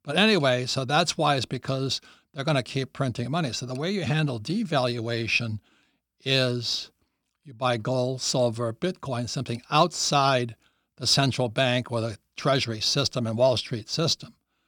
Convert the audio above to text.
but anyway so that's why it's because they're going to keep printing money so the way you handle devaluation is you buy gold silver bitcoin something outside the central bank or the treasury system and wall street system